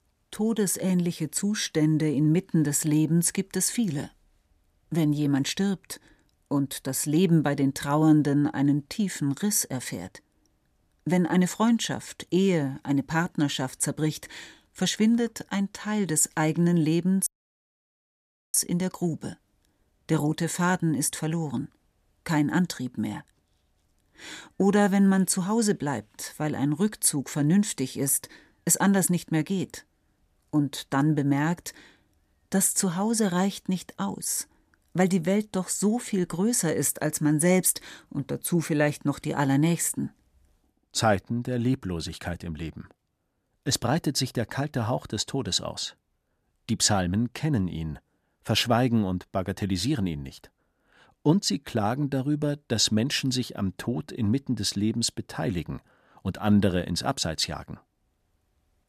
Todesähnliche Zustände inmitten des Lebens gibt es viele. Wenn jemand stirbt und das Leben bei den Trauernden einen tiefen Riss erfährt, wenn eine Freundschaft, Ehe, eine Partnerschaft zerbricht, verschwindet ein Teil des eigenen Lebens in der Grube, der rote Faden ist verloren, kein Antrieb mehr. Oder wenn man zu Hause bleibt, weil ein Rückzug vernünftig ist, es anders nicht mehr geht, und dann bemerkt, das Zuhause reicht nicht aus, weil die Welt doch so viel größer ist als man selbst und dazu vielleicht noch die Allernächsten. Zeiten der Leblosigkeit im Leben. Es breitet sich der kalte Hauch des Todes aus. Die Psalmen kennen ihn, verschweigen und bagatellisieren ihn nicht. Und sie klagen darüber, dass Menschen sich am Tod inmitten des Lebens beteiligen und andere ins Abseits jagen.